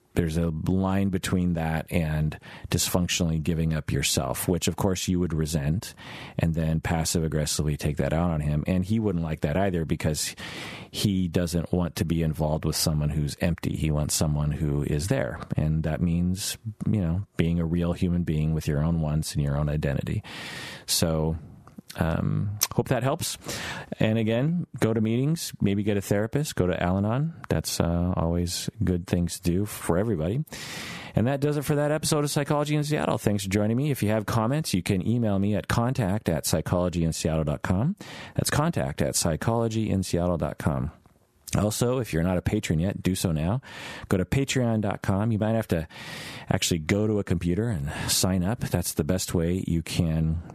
there's a line between that and dysfunctionally giving up yourself, which of course you would resent, and then passive aggressively take that out on him, and he wouldn't like that either because. He doesn't want to be involved with someone who's empty. He wants someone who is there. And that means, you know, being a real human being with your own wants and your own identity. So, um, hope that helps. And again, go to meetings, maybe get a therapist, go to Al Anon. That's uh, always good things to do for everybody. And that does it for that episode of Psychology in Seattle. Thanks for joining me. If you have comments, you can email me at contact at psychologyinseattle.com that's contact at psychology in also if you're not a patron yet do so now go to patreon.com you might have to actually go to a computer and sign up that's the best way you can uh,